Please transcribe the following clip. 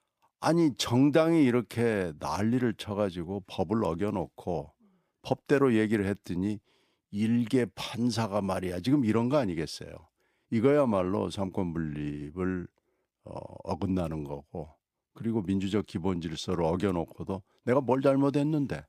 아니 정당이 이렇게 난리를 쳐 가지고 법을 어겨 놓고 법대로 얘기를 했더니 일개 판사가 말이야. 지금 이런 거 아니겠어요. 이거야말로 삼권 분립을 어, 어긋나는 거고 그리고 민주적 기본질서를 어겨놓고도 내가 뭘 잘못했는데